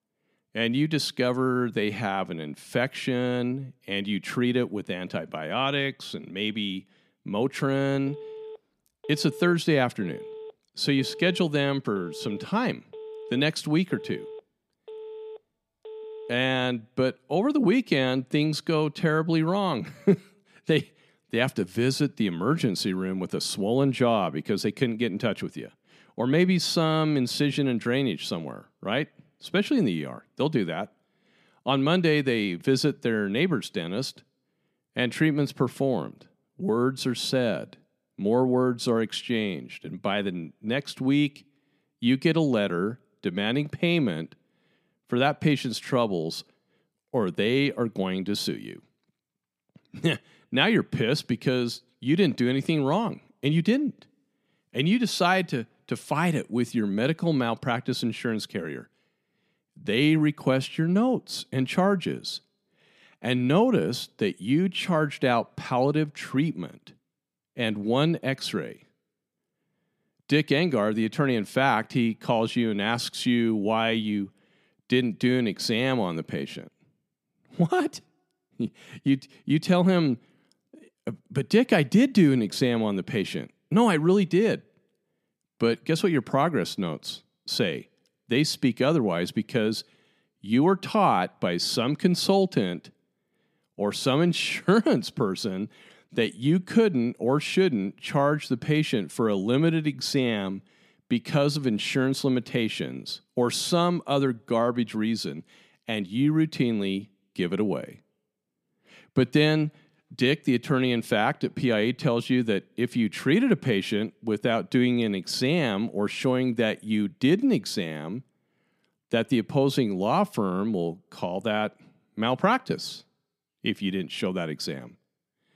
and you discover they have an infection and you treat it with antibiotics and maybe Motrin. It's a Thursday afternoon. So you schedule them for some time, the next week or two. And, but over the weekend, things go terribly wrong. they, they have to visit the emergency room with a swollen jaw because they couldn't get in touch with you or maybe some incision and drainage somewhere, right? Especially in the ER. They'll do that. On Monday they visit their neighbor's dentist and treatments performed. Words are said, more words are exchanged and by the next week you get a letter demanding payment for that patient's troubles or they are going to sue you. now you 're pissed because you didn't do anything wrong, and you didn't, and you decide to to fight it with your medical malpractice insurance carrier. They request your notes and charges and notice that you charged out palliative treatment and one x-ray. Dick Engar, the attorney in fact, he calls you and asks you why you didn't do an exam on the patient what you, you tell him. But, Dick, I did do an exam on the patient. No, I really did. But guess what your progress notes say? They speak otherwise because you were taught by some consultant or some insurance person that you couldn't or shouldn't charge the patient for a limited exam because of insurance limitations or some other garbage reason, and you routinely give it away. But then, Dick, the attorney in fact at PIA, tells you that if you treated a patient without doing an exam or showing that you did an exam, that the opposing law firm will call that malpractice if you didn't show that exam.